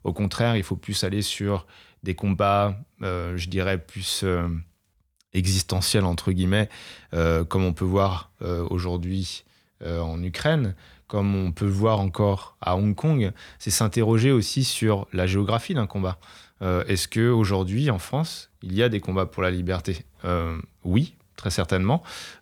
au contraire, il faut plus aller sur des combats, euh, je dirais plus euh, existentiel entre guillemets, euh, comme on peut voir euh, aujourd'hui euh, en ukraine, comme on peut voir encore à hong kong, c'est s'interroger aussi sur la géographie d'un combat. Euh, est-ce que aujourd'hui en france, il y a des combats pour la liberté? Euh, oui, très certainement.